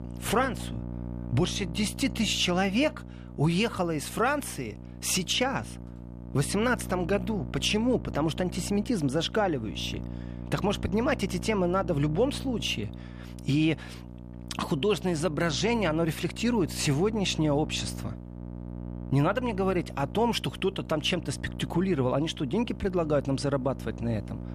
Францию. Больше 10 тысяч человек уехало из Франции сейчас. В 2018 году. Почему? Потому что антисемитизм зашкаливающий. Так может поднимать эти темы надо в любом случае. И художественное изображение оно рефлектирует сегодняшнее общество. Не надо мне говорить о том, что кто-то там чем-то спектикулировал. Они что, деньги предлагают нам зарабатывать на этом?